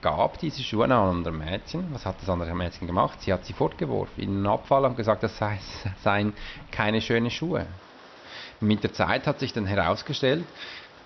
gab diese Schuhe an ein Mädchen. Was hat das andere Mädchen gemacht? Sie hat sie fortgeworfen in den Abfall und gesagt, das, sei, das seien keine schöne Schuhe. Mit der Zeit hat sich dann herausgestellt,